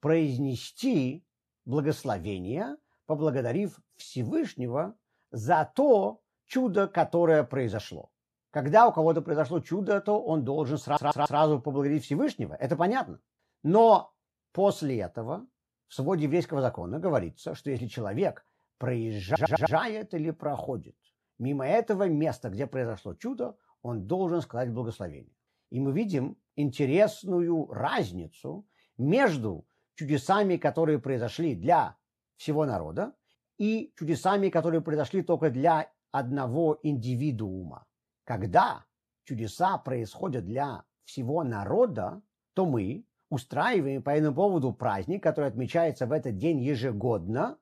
произнести благословение, поблагодарив Всевышнего за то чудо, которое произошло. Когда у кого-то произошло чудо, то он должен сразу поблагодарить Всевышнего. Это понятно. Но после этого в своде еврейского закона говорится, что если человек проезжает или проходит мимо этого места, где произошло чудо, он должен сказать благословение. И мы видим интересную разницу между чудесами, которые произошли для всего народа, и чудесами, которые произошли только для одного индивидуума. Когда чудеса происходят для всего народа, то мы устраиваем по этому поводу праздник, который отмечается в этот день ежегодно,